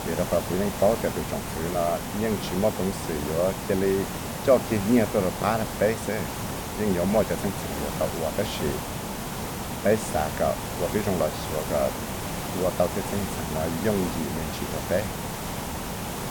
为了个雇用包的都中分咯，用什么公司哟？这里着急捏到了白白沙，用什么就从成立到我的是白沙个，我得用了学个，我到这正成了用你们这的白。